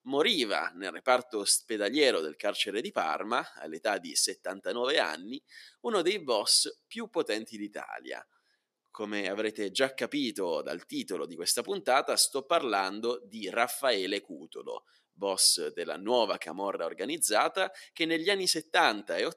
moriva nel reparto ospedaliero del carcere di Parma, all'età di 79 anni, uno dei boss più potenti d'Italia. Come avrete già capito dal titolo di questa puntata, sto parlando di Raffaele Cutolo boss della nuova camorra organizzata che negli anni 70 e